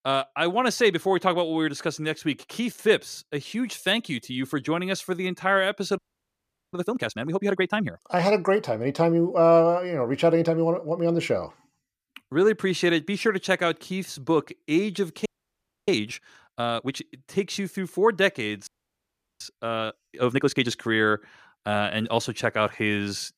I want to say before we talk about what we were discussing next week, Keith Phipps, a huge thank you to you for joining us for the entire episode of the FilmCast. Man, we hope you had a great time here. I had a great time. Anytime you uh, you know reach out. Anytime you want to, want me on the show, really appreciate it. Be sure to check out Keith's book, Age of Cage. Uh, which takes you through four decades uh, of Nicolas Cage's career, uh, and also check out his